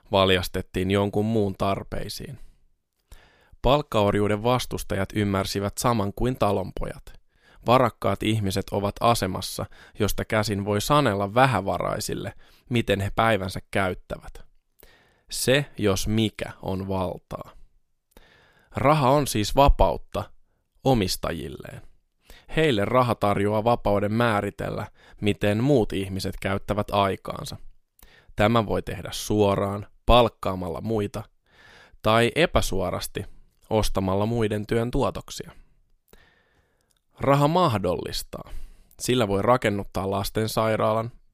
valjastettiin jonkun muun tarpeisiin. Palkkaorjuuden vastustajat ymmärsivät saman kuin talonpojat. Varakkaat ihmiset ovat asemassa, josta käsin voi sanella vähävaraisille, miten he päivänsä käyttävät. Se, jos mikä, on valtaa. Raha on siis vapautta omistajilleen. Heille raha tarjoaa vapauden määritellä, miten muut ihmiset käyttävät aikaansa. Tämä voi tehdä suoraan palkkaamalla muita tai epäsuorasti ostamalla muiden työn tuotoksia. Raha mahdollistaa. Sillä voi rakennuttaa lastensairaalan,